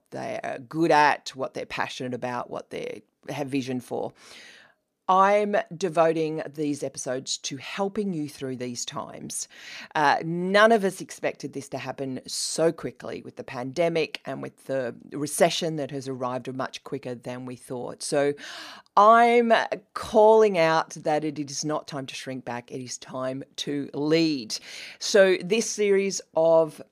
they are good at, what they're passionate about, what they have vision for. I'm devoting these episodes to helping you through these times. Uh, none of us expected this to happen so quickly, with the pandemic and with the recession that has arrived much quicker than we thought. So, I'm calling out that it is not time to shrink back. It is time to lead. So this series of